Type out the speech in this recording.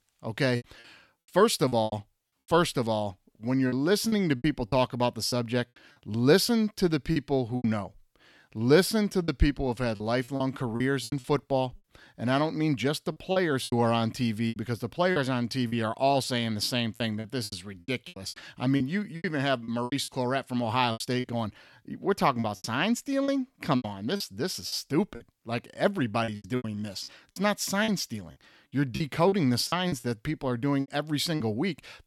okay first of all first of all when you're listening to people talk about the subject listen to the people who know listen to the people who've had lifelong careers in football and i don't mean just the players who are on tv because the players on tv are all saying the same thing that this is ridiculous i mean you you even have maurice claret from ohio state going we're talking about sign stealing? Come on, this this is stupid. Like everybody's doing this. It's not sign stealing. You're decoding the signs that people are doing every single week